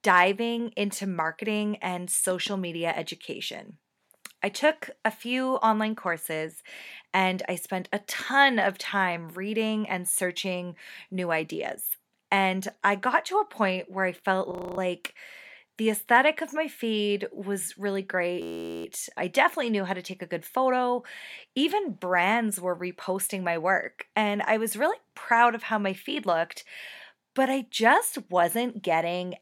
diving into marketing and social media education. I took a few online courses and I spent a ton of time reading and searching new ideas. And I got to a point where I felt like the aesthetic of my feed was really great. I definitely knew how to take a good photo. Even brands were reposting my work, and I was really proud of how my feed looked, but I just wasn't getting